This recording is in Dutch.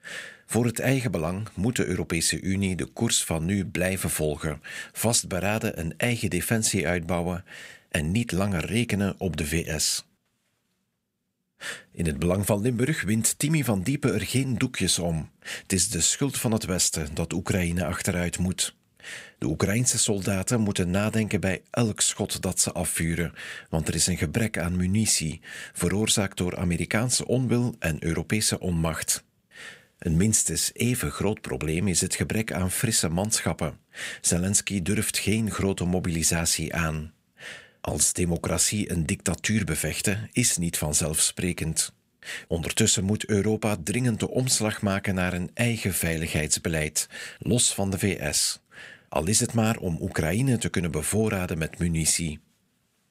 Voor het eigen belang moet de Europese Unie de koers van nu blijven volgen, vastberaden een eigen defensie uitbouwen en niet langer rekenen op de VS. In het belang van Limburg wint Timmy van Diepen er geen doekjes om. Het is de schuld van het Westen dat Oekraïne achteruit moet. De Oekraïnse soldaten moeten nadenken bij elk schot dat ze afvuren, want er is een gebrek aan munitie, veroorzaakt door Amerikaanse onwil en Europese onmacht. Een minstens even groot probleem is het gebrek aan frisse manschappen. Zelensky durft geen grote mobilisatie aan. Als democratie een dictatuur bevechten is niet vanzelfsprekend. Ondertussen moet Europa dringend de omslag maken naar een eigen veiligheidsbeleid, los van de VS, al is het maar om Oekraïne te kunnen bevoorraden met munitie.